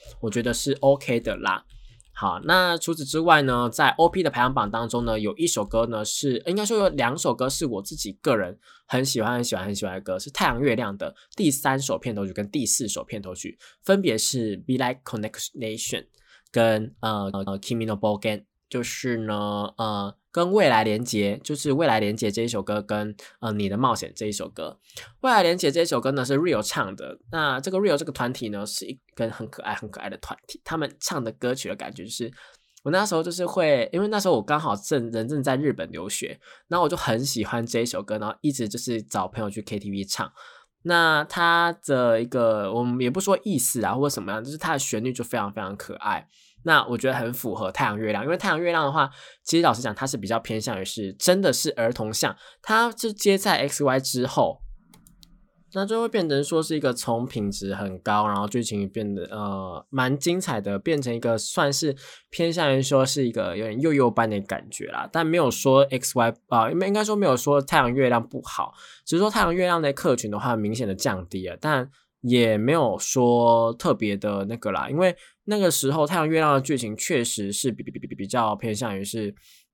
，我觉得是 OK 的啦。好，那除此之外呢，在 OP 的排行榜当中呢，有一首歌呢是应该说有两首歌是我自己个人很喜欢、很喜欢、很喜欢的歌，是太阳月亮的第三首片头曲跟第四首片头曲，分别是《Be Like Connection 跟》跟呃《Kiminoborgan》，就是呢呃。跟未来连接，就是未来连接这一首歌跟，跟呃你的冒险这一首歌。未来连接这一首歌呢是 real 唱的，那这个 real 这个团体呢是一个很可爱很可爱的团体，他们唱的歌曲的感觉就是，我那时候就是会，因为那时候我刚好正人正在日本留学，然后我就很喜欢这一首歌，然后一直就是找朋友去 KTV 唱。那他的一个我们也不说意思啊或者什么样、啊，就是它的旋律就非常非常可爱。那我觉得很符合太阳月亮，因为太阳月亮的话，其实老实讲，它是比较偏向于是真的是儿童像，它是接在 X Y 之后，那就会变成说是一个从品质很高，然后剧情变得呃蛮精彩的，变成一个算是偏向于说是一个有点幼幼班的感觉啦，但没有说 X Y 啊、呃，应该应该说没有说太阳月亮不好，只是说太阳月亮的客群的话明显的降低了，但也没有说特别的那个啦，因为。那个时候，太阳月亮的剧情确实是比较偏向于是